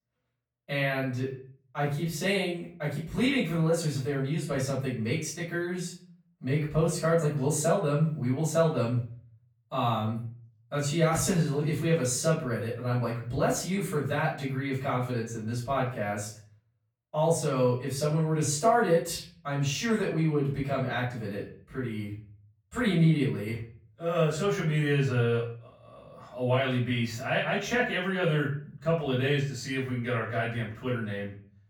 and I keep saying, I keep pleading for the listeners if they're amused by something, make stickers, make postcards. Like, we'll sell them. We will sell them." Um, she says, "If we have a subreddit, and I'm like, bless you for that degree of confidence in this podcast. Also, if someone were to start it, I'm sure that we would become active in it pretty, pretty immediately." Uh, social media is a uh, a wily beast. I, I check every other couple of days to see if we can get our goddamn Twitter name.